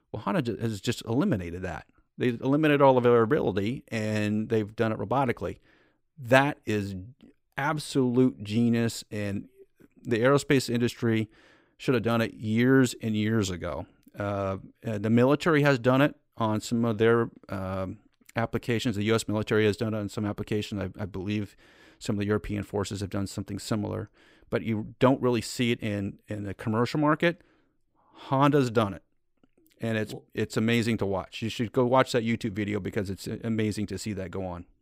Well, Honda has just eliminated that. They've eliminated all of and they've done it robotically. That is absolute genius. And the aerospace industry should have done it years and years ago. Uh, the military has done it on some of their uh, applications, the US military has done it on some applications. I, I believe some of the European forces have done something similar. But you don't really see it in, in the commercial market. Honda's done it, and it's well, it's amazing to watch. You should go watch that YouTube video because it's amazing to see that go on.